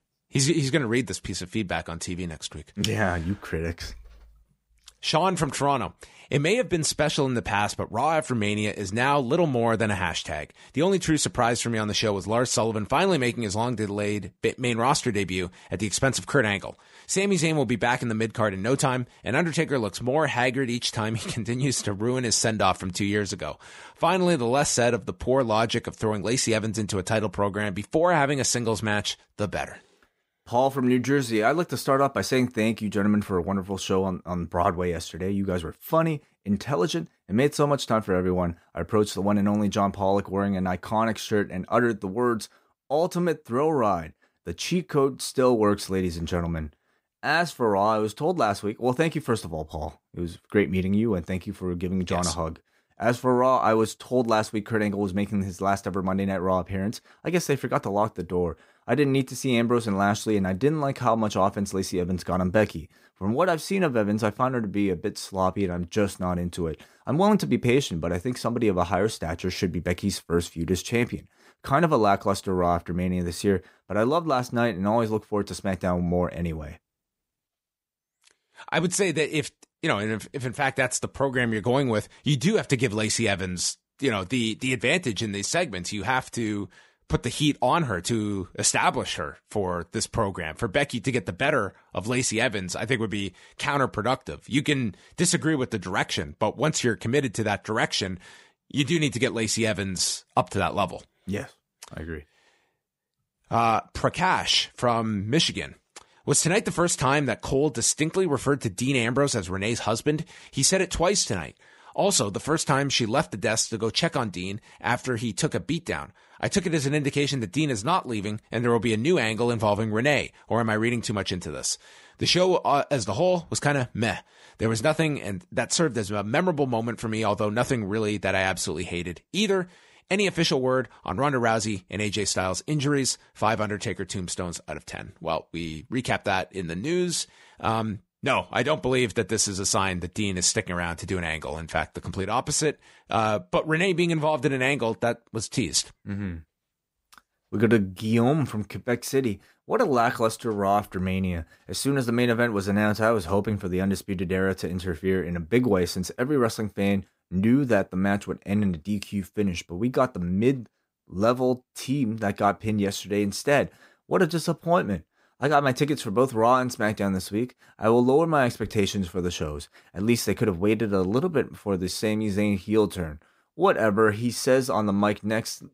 He's he's going to read this piece of feedback on TV next week. Yeah, you critics. Sean from Toronto. It may have been special in the past, but Raw After Mania is now little more than a hashtag. The only true surprise for me on the show was Lars Sullivan finally making his long delayed main roster debut at the expense of Kurt Angle. Sami Zayn will be back in the mid card in no time, and Undertaker looks more haggard each time he continues to ruin his send off from two years ago. Finally, the less said of the poor logic of throwing Lacey Evans into a title program before having a singles match, the better. Paul from New Jersey. I'd like to start off by saying thank you, gentlemen, for a wonderful show on, on Broadway yesterday. You guys were funny, intelligent, and made so much time for everyone. I approached the one and only John Pollock wearing an iconic shirt and uttered the words, Ultimate Thrill Ride. The cheat code still works, ladies and gentlemen. As for Raw, I was told last week. Well, thank you, first of all, Paul. It was great meeting you, and thank you for giving John yes. a hug. As for Raw, I was told last week Kurt Angle was making his last ever Monday Night Raw appearance. I guess they forgot to lock the door. I didn't need to see Ambrose and Lashley, and I didn't like how much offense Lacey Evans got on Becky. From what I've seen of Evans, I find her to be a bit sloppy and I'm just not into it. I'm willing to be patient, but I think somebody of a higher stature should be Becky's first feud as champion. Kind of a lackluster raw after mania this year, but I loved last night and always look forward to SmackDown more anyway. I would say that if you know, and if, if in fact that's the program you're going with, you do have to give Lacey Evans, you know, the the advantage in these segments. You have to put the heat on her to establish her for this program for becky to get the better of lacey evans i think would be counterproductive you can disagree with the direction but once you're committed to that direction you do need to get lacey evans up to that level yes i agree uh, prakash from michigan was tonight the first time that cole distinctly referred to dean ambrose as renee's husband he said it twice tonight also, the first time she left the desk to go check on Dean after he took a beatdown. I took it as an indication that Dean is not leaving and there will be a new angle involving Renee. Or am I reading too much into this? The show uh, as the whole was kind of meh. There was nothing and that served as a memorable moment for me, although nothing really that I absolutely hated either. Any official word on Ronda Rousey and AJ Styles injuries? Five Undertaker tombstones out of 10. Well, we recap that in the news. Um, no, I don't believe that this is a sign that Dean is sticking around to do an angle. In fact, the complete opposite. Uh, but Renee being involved in an angle, that was teased. Mm-hmm. We go to Guillaume from Quebec City. What a lackluster Raw after Mania. As soon as the main event was announced, I was hoping for the Undisputed Era to interfere in a big way since every wrestling fan knew that the match would end in a DQ finish. But we got the mid level team that got pinned yesterday instead. What a disappointment. I got my tickets for both Raw and SmackDown this week. I will lower my expectations for the shows. At least they could have waited a little bit before the same Zayn heel turn. Whatever he says on the mic next